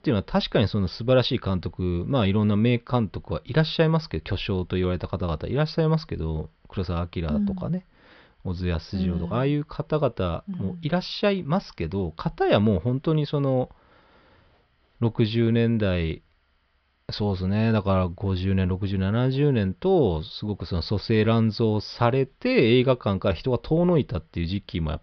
ていうのは、確かにその素晴らしい監督、まあいろんな名監督はいらっしゃいますけど、巨匠と言われた方々いらっしゃいますけど、黒澤明とかね。うん小津安とか、うん、ああいう方々もいらっしゃいますけどたや、うん、もう本当にその60年代そうですねだから50年60年70年とすごくその蘇生乱造されて映画館から人が遠のいたっていう時期もや